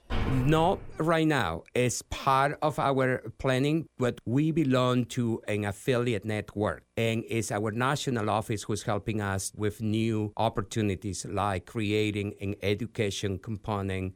No right now it's part of our planning but we belong to an affiliate network and it's our national office who's helping us with new opportunities like creating an education component